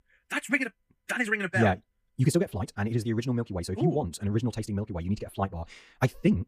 That's ringing a. That is ringing a bell. Yeah. You can still get Flight, and it is the original Milky Way. So if Ooh. you want an original tasting Milky Way, you need to get a Flight bar. I